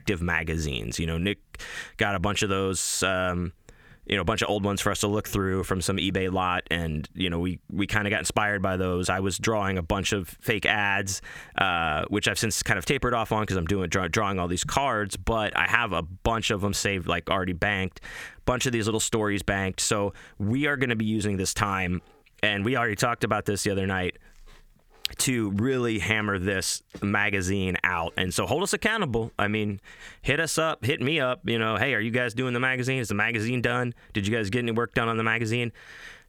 magazines. You know, Nick got a bunch of those, um, you know, a bunch of old ones for us to look through from some eBay lot. And, you know, we, we kind of got inspired by those. I was drawing a bunch of fake ads, uh, which I've since kind of tapered off on because I'm doing drawing all these cards. But I have a bunch of them saved, like already banked, bunch of these little stories banked. So we are going to be using this time. And we already talked about this the other night. To really hammer this magazine out. And so hold us accountable. I mean, hit us up, hit me up. You know, hey, are you guys doing the magazine? Is the magazine done? Did you guys get any work done on the magazine?